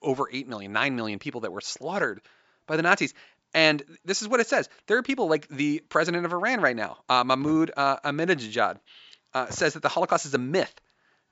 over eight million, nine million people that were slaughtered by the Nazis. And this is what it says: There are people like the president of Iran right now, uh, Mahmoud uh, Ahmadinejad, uh, says that the Holocaust is a myth,